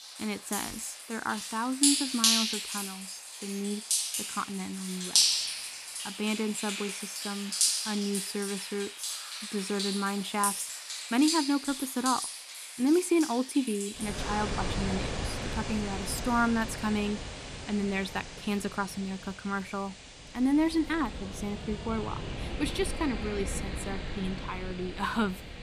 and it says, there are thousands of miles of tunnels beneath the continental US. Abandoned subway systems, unused service routes, deserted mine shafts. Many have no purpose at all. And then we see an old TV and a child watching the news. They're talking about a storm that's coming. And then there's that Cans Across America commercial. And then there's an ad for the Santa Cruz Boardwalk, which just kind of really sets up the entirety of